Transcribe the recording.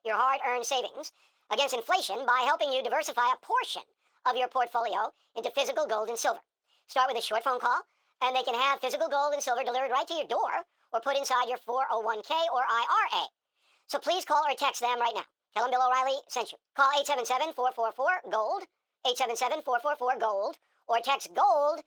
your hard earned savings against inflation by helping you diversify a portion of your portfolio into physical gold and silver. Start with a short phone call, and they can have physical gold and silver delivered right to your door or put inside your 401k or IRA. So please call or text them right now. Tell them Bill O'Reilly sent you. Call 877 444 Gold, 877 444 Gold, or text Gold to